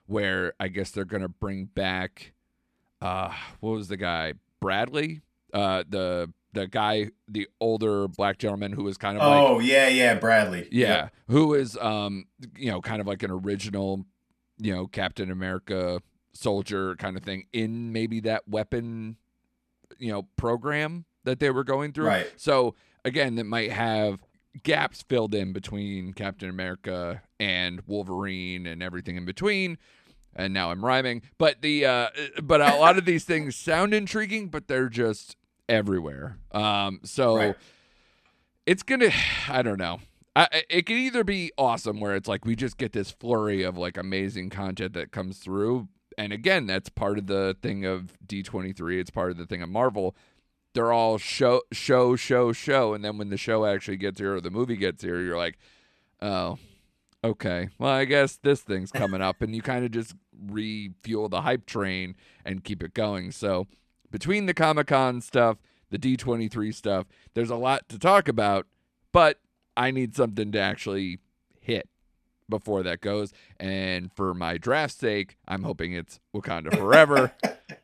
where i guess they're going to bring back uh what was the guy bradley uh the the guy, the older black gentleman who was kind of oh, like, oh yeah, yeah, Bradley, yeah, yeah, who is, um, you know, kind of like an original, you know, Captain America soldier kind of thing in maybe that weapon, you know, program that they were going through. Right. So again, that might have gaps filled in between Captain America and Wolverine and everything in between. And now I'm rhyming, but the, uh but a lot of these things sound intriguing, but they're just everywhere. Um so right. it's going to I don't know. I it could either be awesome where it's like we just get this flurry of like amazing content that comes through and again that's part of the thing of D23 it's part of the thing of Marvel. They're all show show show show and then when the show actually gets here or the movie gets here you're like oh okay. Well I guess this thing's coming up and you kind of just refuel the hype train and keep it going. So between the Comic Con stuff, the D twenty three stuff, there's a lot to talk about. But I need something to actually hit before that goes. And for my draft sake, I'm hoping it's Wakanda Forever.